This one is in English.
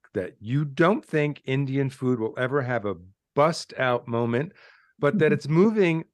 that you don't think Indian food will ever have a bust out moment, but that it's moving